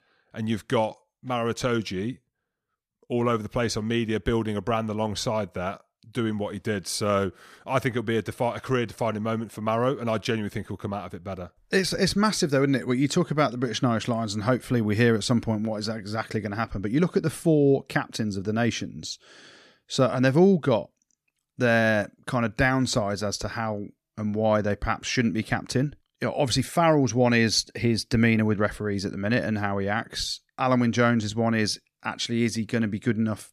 And you've got Maratogi all over the place on media building a brand alongside that doing what he did so I think it'll be a, defi- a career defining moment for Marrow and I genuinely think he'll come out of it better It's it's massive though isn't it when you talk about the British and Irish Lions and hopefully we hear at some point what is exactly going to happen but you look at the four captains of the nations so and they've all got their kind of downsides as to how and why they perhaps shouldn't be captain you know, obviously Farrell's one is his demeanour with referees at the minute and how he acts Alan Win jones one is actually is he going to be good enough